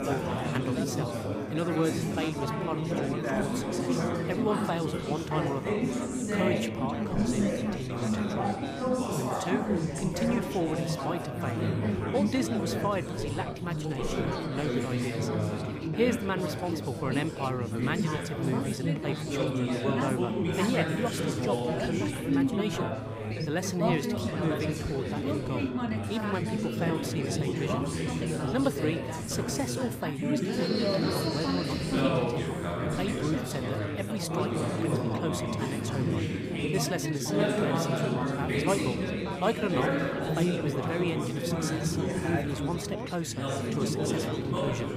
or end of itself. In other words, failure is part of the journey towards success. Everyone fails at one time or other. The courage part comes in continuing to try. Number two, continue forward in spite of failure. Walt Disney was fired because he lacked imagination and had no good ideas. Here's the man responsible for an empire of imaginative movies and play for children the world over, and yet he lost his job due to a lack of imagination. The lesson here is to keep moving toward that end goal, even when people fail to see the same vision. Number three, success or failure is dependent upon whether or not you keep at it. Babe Ruth said that every strike brings me closer to the next home run. This lesson is similar to Edison's remark about his light bulb. Like it or not, failure is the very engine of success, moving us one step closer to a successful conclusion.